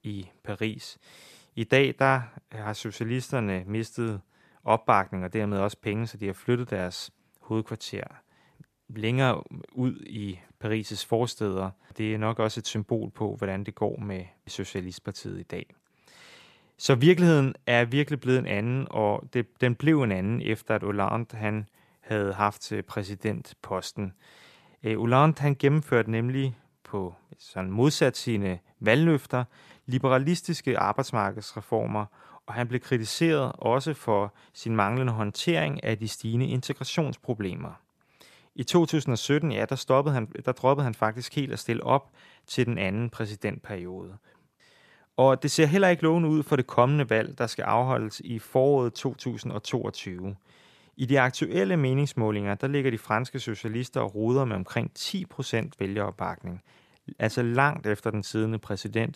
i Paris. I dag der har socialisterne mistet opbakning og dermed også penge, så de har flyttet deres hovedkvarter længere ud i Paris' forsteder. Det er nok også et symbol på, hvordan det går med Socialistpartiet i dag. Så virkeligheden er virkelig blevet en anden, og det, den blev en anden, efter at Hollande han havde haft præsidentposten. Uh, Hollande han gennemførte nemlig på sådan modsat sine valgløfter, liberalistiske arbejdsmarkedsreformer, og han blev kritiseret også for sin manglende håndtering af de stigende integrationsproblemer. I 2017 ja, der stoppede han, der droppede han faktisk helt og stille op til den anden præsidentperiode. Og det ser heller ikke lovende ud for det kommende valg, der skal afholdes i foråret 2022. I de aktuelle meningsmålinger, der ligger de franske socialister og ruder med omkring 10% vælgeropbakning altså langt efter den siddende præsident